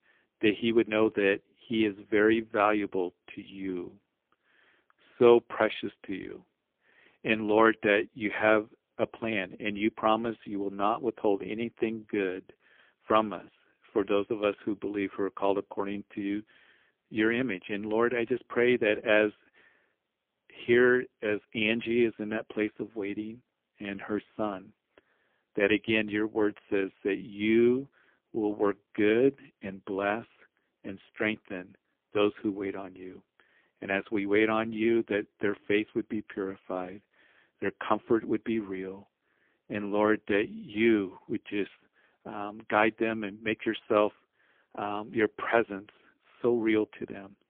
that he would know that he is very valuable to you, so precious to you. And Lord, that you have a plan and you promise you will not withhold anything good from us for those of us who believe, who are called according to you, your image. And Lord, I just pray that as. Here, as Angie is in that place of waiting and her son, that again, your word says that you will work good and bless and strengthen those who wait on you. And as we wait on you, that their faith would be purified, their comfort would be real. And Lord, that you would just um, guide them and make yourself, um, your presence, so real to them